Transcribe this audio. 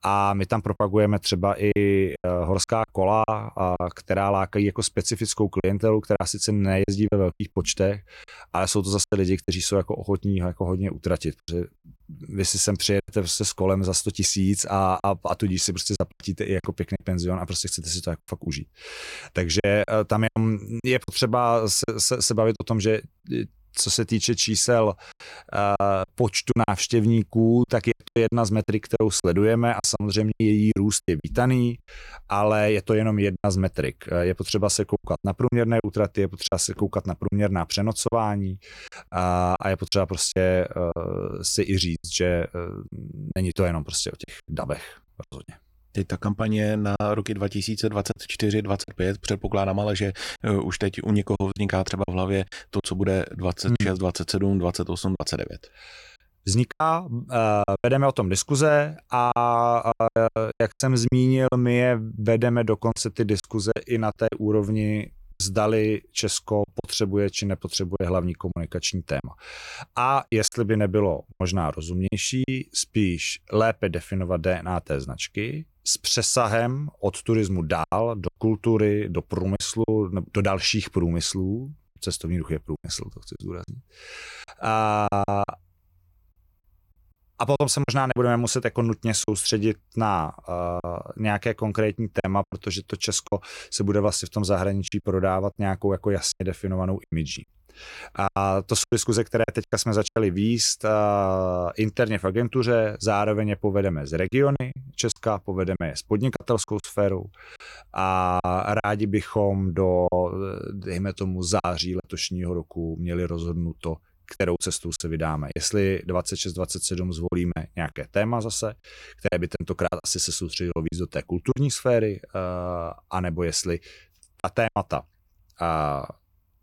A my tam propagujeme třeba i horská kola, která lákají jako specifickou klientelu, která sice nejezdí ve velkých počtech, ale jsou to zase lidi, kteří jsou jako ochotní ho jako hodně utratit, protože vy si sem přijedete prostě s kolem za 100 tisíc a, a, a tudíž si prostě zaplatíte i jako pěkný penzion a prostě chcete si to jako fakt užít. Takže tam jenom je potřeba se, se, se bavit o tom, že co se týče čísel uh, počtu návštěvníků, tak je to jedna z metrik, kterou sledujeme a samozřejmě, její růst je vítaný, ale je to jenom jedna z metrik. Uh, je potřeba se koukat na průměrné útraty, je potřeba se koukat na průměrná přenocování, uh, a je potřeba prostě uh, si i říct, že uh, není to jenom prostě o těch dabech rozhodně. Teď ta kampaně na roky 2024, 2025 předpokládám, ale že už teď u někoho vzniká třeba v hlavě to, co bude 26, hmm. 27, 28, 29. Vzniká, vedeme o tom diskuze a jak jsem zmínil, my je vedeme dokonce ty diskuze i na té úrovni, zdali Česko potřebuje či nepotřebuje hlavní komunikační téma. A jestli by nebylo možná rozumnější, spíš lépe definovat DNA té značky, s přesahem od turismu dál, do kultury, do průmyslu, do dalších průmyslů. Cestovní ruch je průmysl, to chci zdůraznit. A, a potom se možná nebudeme muset jako nutně soustředit na a, nějaké konkrétní téma, protože to Česko se bude vlastně v tom zahraničí prodávat nějakou jako jasně definovanou imidží. A to jsou diskuze, které teďka jsme začali výst interně v agentuře. Zároveň je povedeme z regiony česká, povedeme je s podnikatelskou sférou, a rádi bychom do dejme tomu září letošního roku měli rozhodnout, kterou cestou se vydáme. Jestli 26-27 zvolíme nějaké téma zase, které by tentokrát asi se soustředilo víc do té kulturní sféry, anebo jestli ta témata. A